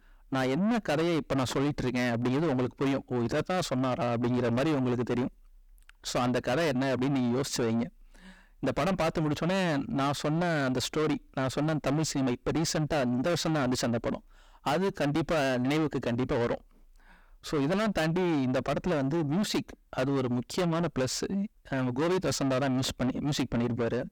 நான் என்ன கதையை இப்போ நான் இருக்கேன் அப்படிங்கிறது உங்களுக்கு புரியும் ஓ இதை தான் சொன்னாரா அப்படிங்கிற மாதிரி உங்களுக்கு தெரியும் ஸோ அந்த கதை என்ன அப்படின்னு நீங்கள் யோசிச்சு வைங்க இந்த படம் பார்த்து முடிச்சோடனே நான் சொன்ன அந்த ஸ்டோரி நான் சொன்ன தமிழ் சினிமா இப்போ ரீசண்டாக இந்த தான் வந்துச்சு அந்த படம் அது கண்டிப்பாக நினைவுக்கு கண்டிப்பாக வரும் ஸோ இதெல்லாம் தாண்டி இந்த படத்தில் வந்து மியூசிக் அது ஒரு முக்கியமான ப்ளஸ் கோவித் வசந்தா தான் மியூஸ் பண்ணி மியூசிக் பண்ணியிருப்பார்